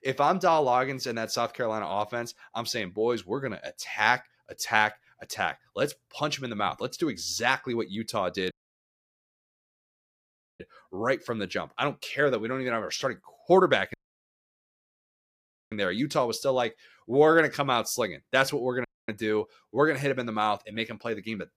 If I'm Dal Loggins in that South Carolina offense, I'm saying, boys, we're gonna attack attack attack. Let's punch him in the mouth. Let's do exactly what Utah did right from the jump. I don't care that we don't even have our starting quarterback in there. Utah was still like we're going to come out slinging. That's what we're going to do. We're going to hit him in the mouth and make him play the game that